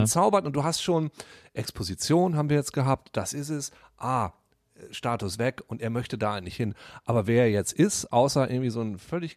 und du hast schon Exposition haben wir jetzt gehabt, das ist es. A, ah, Status weg und er möchte da eigentlich hin. Aber wer er jetzt ist, außer irgendwie so ein völlig